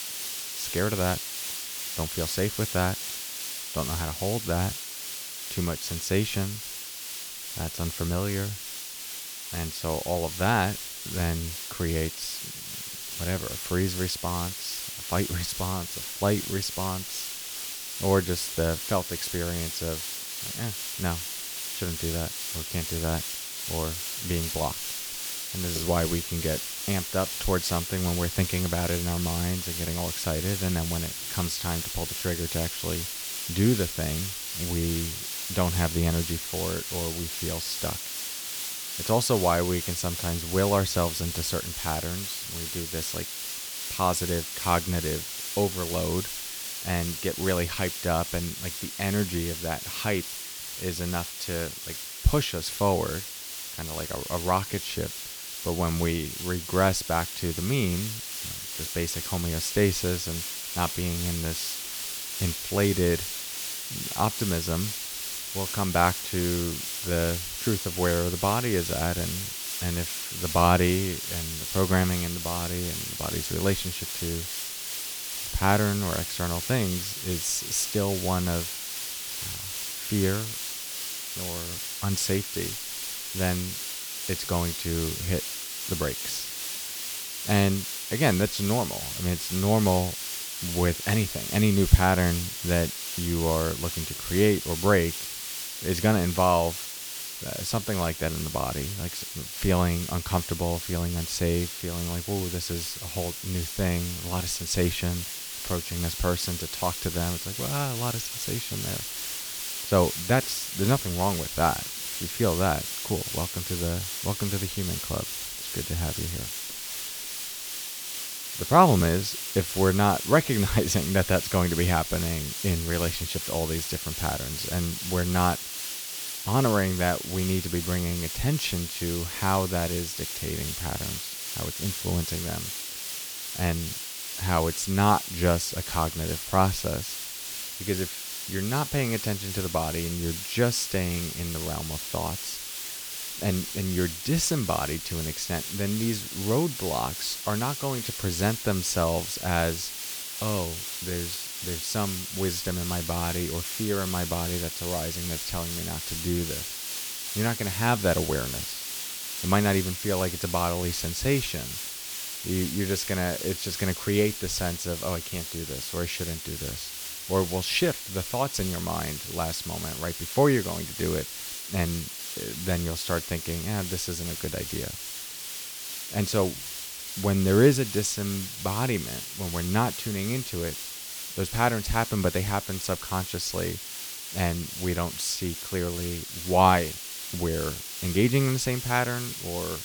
scared of that. Don't feel safe with that. Don't know how to hold that. Too much sensation. That's unfamiliar. And so all of that then creates whatever a freeze response, a fight response, a flight response, or just the felt experience of, yeah, like, eh, no, shouldn't do that or can't do that or being blocked. And this is why we can get. Amped up towards something when we're thinking about it in our minds and getting all excited. And then when it comes time to pull the trigger to actually do the thing, we don't have the energy for it or we feel stuck. It's also why we can sometimes will ourselves into certain patterns. We do this like positive cognitive overload and get really hyped up. And like the energy of that hype is enough to like push us forward, kind of like a, a rocket ship. But when we regress back to the mean, you know, just basic homeostasis and not being in this inflated optimism, we'll come back to the truth of where the body is at. And and if the body and the programming in the body and the body's relationship to the pattern or external things is still one of uh, fear or unsafety, then it's going to hit the breaks. And again, that's normal. I mean, it's normal with anything. Any new pattern that you are looking to create or break is going to involve uh, something like that in the body, like s- feeling uncomfortable, feeling unsafe, feeling like, "Whoa, this is a whole new thing." A lot of sensation approaching this person to talk to them. It's like, well ah, a lot of sensation there." So, that's there's nothing wrong with that. If you feel that, cool. Welcome to the welcome to the human club. It's good to have you here. The problem is if we're not recognizing that that's going to be happening in relationship to all these different patterns and we're not honoring that we need to be bringing attention to how that is dictating patterns, how it's influencing them and how it's not just a cognitive process because if you're not paying attention to the body and you're just staying in the realm of thoughts and, and you're disembodied to an extent then these roadblocks are not going to present themselves as oh there's there's some wisdom in my body or fear in my body that's arising that's telling me not to do this you're not going to have that awareness it might not even feel like it's a bodily sensation you, you're just going to it's just going to create the sense of oh i can't do this or i shouldn't do this or will shift the thoughts in your mind last moment right before you're going to do it and then you'll start thinking ah eh, this isn't a good idea. And so when there is a disembodiment when we're not tuning into it those patterns happen but they happen subconsciously and we don't see clearly why we're engaging in the same pattern or